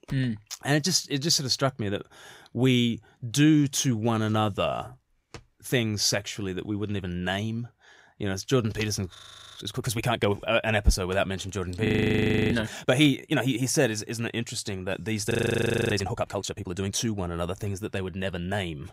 And it just, it just sort of struck me that we do to one another things sexually that we wouldn't even name. You know, it's Jordan Peterson because we can't go an episode without mentioning Jordan Peterson. No. But he, you know, he he said, "Isn't it interesting that these days in hookup culture, people are doing to one another things that they would never name